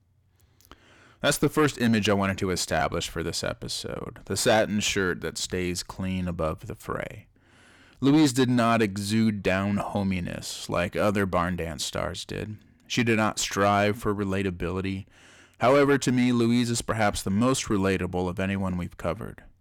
That's the first image I wanted to establish for this episode the satin shirt that stays clean above the fray. Louise did not exude down hominess like other barn dance stars did. She did not strive for relatability. However, to me, Louise is perhaps the most relatable of anyone we've covered.